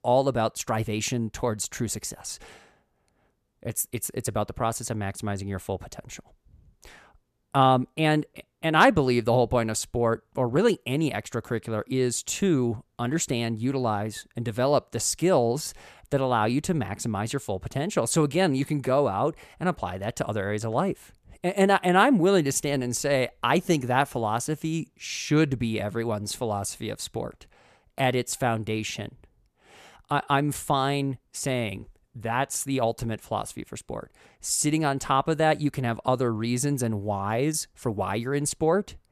all about strivation towards true success it's, it's, it's about the process of maximizing your full potential. Um, and, and I believe the whole point of sport, or really any extracurricular, is to understand, utilize, and develop the skills that allow you to maximize your full potential. So, again, you can go out and apply that to other areas of life. And, and, I, and I'm willing to stand and say, I think that philosophy should be everyone's philosophy of sport at its foundation. I, I'm fine saying, that's the ultimate philosophy for sport. Sitting on top of that, you can have other reasons and whys for why you're in sport,